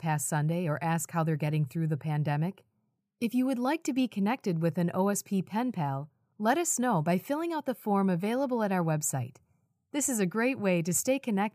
past sunday or ask how they're getting through the pandemic if you would like to be connected with an osp pen pal. Let us know by filling out the form available at our website. This is a great way to stay